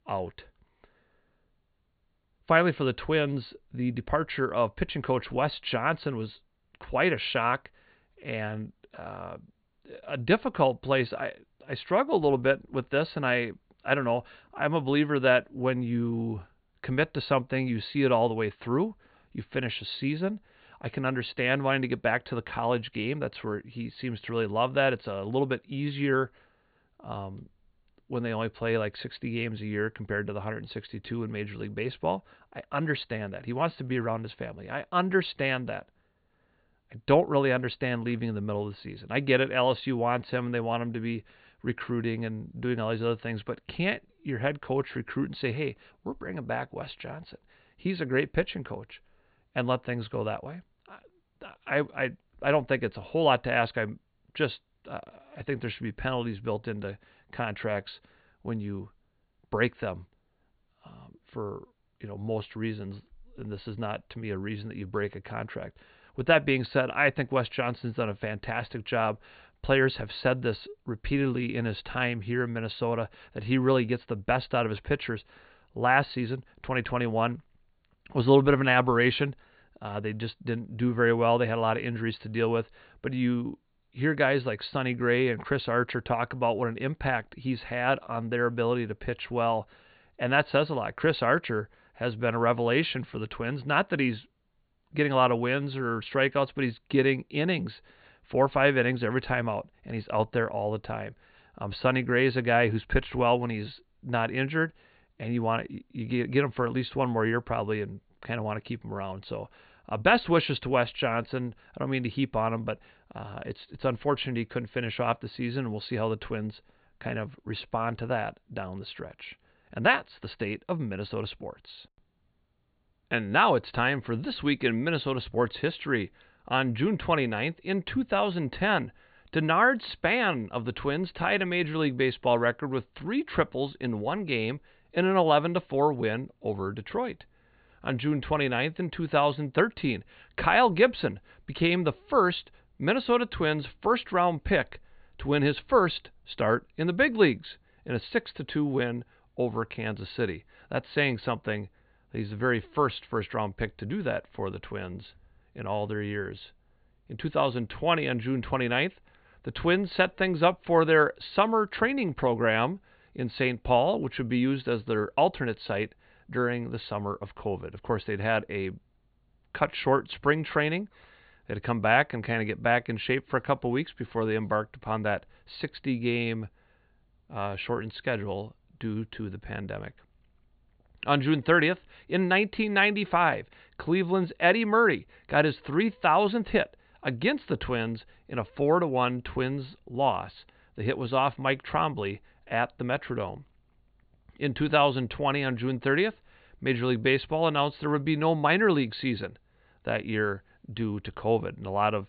out. Finally, for the Twins, the departure of pitching coach Wes Johnson was quite a shock and uh, a difficult place. I, I struggle a little bit with this, and I, I don't know. I'm a believer that when you commit to something, you see it all the way through. You finish a season. I can understand wanting to get back to the college game. That's where he seems to really love that. It's a little bit easier. Um, when they only play like 60 games a year compared to the 162 in Major League Baseball. I understand that. He wants to be around his family. I understand that. I don't really understand leaving in the middle of the season. I get it. LSU wants him and they want him to be recruiting and doing all these other things, but can't your head coach recruit and say, hey, we're bringing back Wes Johnson? He's a great pitching coach and let things go that way. I, I, I don't think it's a whole lot to ask. I'm just. Uh, I think there should be penalties built into contracts when you break them um, for you know most reasons. And this is not to me a reason that you break a contract. With that being said, I think Wes Johnson's done a fantastic job. Players have said this repeatedly in his time here in Minnesota that he really gets the best out of his pitchers. Last season, 2021, was a little bit of an aberration. Uh, they just didn't do very well. They had a lot of injuries to deal with. But you. Hear guys like Sonny Gray and Chris Archer talk about what an impact he's had on their ability to pitch well. And that says a lot. Chris Archer has been a revelation for the Twins. Not that he's getting a lot of wins or strikeouts, but he's getting innings, four or five innings every time out, and he's out there all the time. Um, Sonny Gray is a guy who's pitched well when he's not injured, and you want to you get him for at least one more year, probably, and kind of want to keep him around. So uh, best wishes to Wes Johnson. I don't mean to heap on him, but. Uh, it's, it's unfortunate he couldn't finish off the season and we'll see how the twins kind of respond to that down the stretch and that's the state of Minnesota sports and now it's time for this week in Minnesota sports history on June 29th in 2010 Denard Span of the Twins tied a major league baseball record with three triples in one game in an 11-4 win over Detroit on June 29th in 2013 Kyle Gibson became the first minnesota twins first-round pick to win his first start in the big leagues in a six-to-two win over kansas city that's saying something he's the very first first-round pick to do that for the twins in all their years in 2020 on june 29th the twins set things up for their summer training program in st paul which would be used as their alternate site during the summer of covid of course they'd had a cut-short spring training They'd come back and kind of get back in shape for a couple weeks before they embarked upon that 60 game uh, shortened schedule due to the pandemic. On June 30th, in 1995, Cleveland's Eddie Murray got his 3,000th hit against the Twins in a 4 1 Twins loss. The hit was off Mike Trombley at the Metrodome. In 2020, on June 30th, Major League Baseball announced there would be no minor league season that year due to covid and a lot of